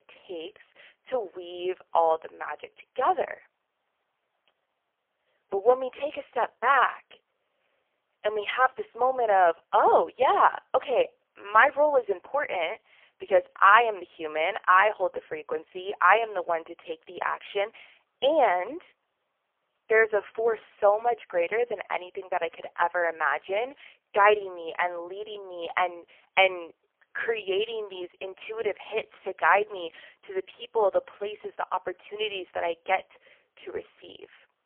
takes to weave all the magic together but when we take a step back and we have this moment of oh yeah okay my role is important Because I am the human, I hold the frequency, I am the one to take the action. And there's a force so much greater than anything that I could ever imagine guiding me and leading me and and creating these intuitive hits to guide me to the people, the places, the opportunities that I get to receive.